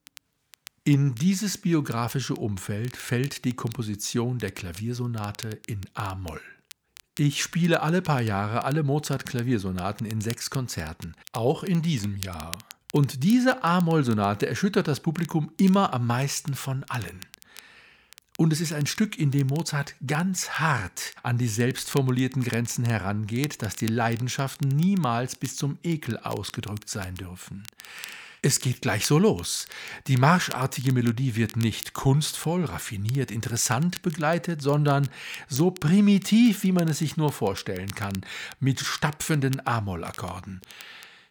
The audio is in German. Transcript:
In dieses biografische Umfeld fällt die Komposition der Klaviersonate in A moll ich spiele alle paar Jahre alle Mozart Klaviersonaten in sechs Konzerten, auch in diesem Jahr. Und diese a sonate erschüttert das Publikum immer am meisten von allen. Und es ist ein Stück, in dem Mozart ganz hart an die selbstformulierten Grenzen herangeht, dass die Leidenschaften niemals bis zum Ekel ausgedrückt sein dürfen. Es geht gleich so los. Die marschartige Melodie wird nicht kunstvoll, raffiniert, interessant begleitet, sondern so primitiv, wie man es sich nur vorstellen kann, mit stapfenden Amol-Akkorden.